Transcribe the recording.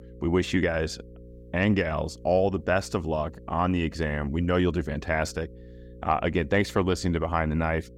We wish you guys and gals all the best of luck on the exam. We know you'll do fantastic. Uh, again, thanks for listening to Behind the Knife.